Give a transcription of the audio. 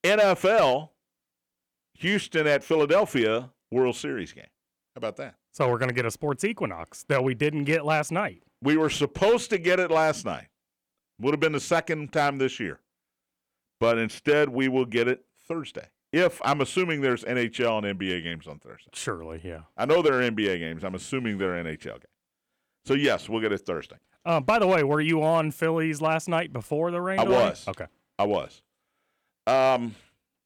NFL Houston at Philadelphia World Series game. How about that? So we're going to get a Sports Equinox that we didn't get last night. We were supposed to get it last night. Would have been the second time this year. But instead, we will get it Thursday. If I'm assuming there's NHL and NBA games on Thursday. Surely, yeah. I know there are NBA games. I'm assuming there are NHL games. So yes, we'll get it Thursday. Uh, by the way, were you on Phillies last night before the rain? I delay? was. Okay, I was. Um,